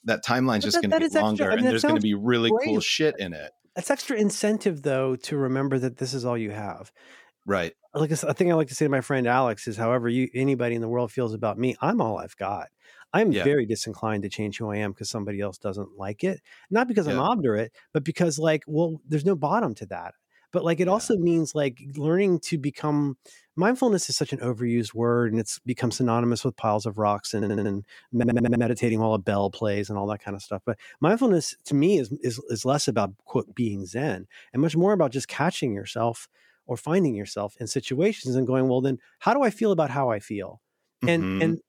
that timeline's but just going to be longer, extra, I mean, and there's going to be really crazy. cool shit. In it. That's extra incentive though to remember that this is all you have. Right. Like a, a thing I like to say to my friend Alex is however you, anybody in the world feels about me, I'm all I've got. I'm yeah. very disinclined to change who I am because somebody else doesn't like it. Not because yeah. I'm obdurate, but because, like, well, there's no bottom to that. But like it yeah. also means like learning to become mindfulness is such an overused word and it's become synonymous with piles of rocks and meditating while a bell plays and all that kind of stuff. But mindfulness to me is is, is less about quote being zen and much more about just catching yourself or finding yourself in situations and going, well, then how do I feel about how I feel? And mm-hmm. and